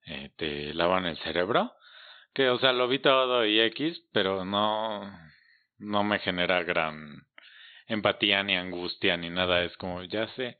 eh, te lavan el cerebro que o sea lo vi todo y x pero no no me genera gran empatía ni angustia ni nada es como ya sé